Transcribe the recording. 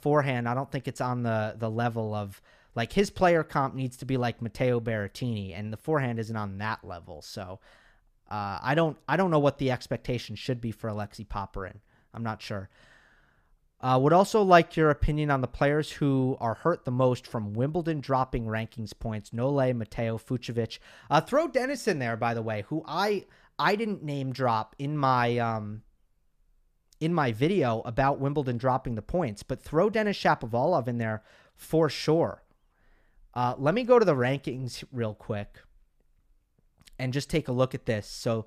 forehand? I don't think it's on the the level of. Like his player comp needs to be like Matteo Berrettini, and the forehand isn't on that level. So uh, I don't I don't know what the expectation should be for Alexi Popperin I'm not sure. I uh, would also like your opinion on the players who are hurt the most from Wimbledon dropping rankings points. Nole, Matteo Fuchovic. Uh Throw Dennis in there, by the way, who I I didn't name drop in my um, in my video about Wimbledon dropping the points. But throw Dennis Shapovalov in there for sure. Uh, let me go to the rankings real quick, and just take a look at this so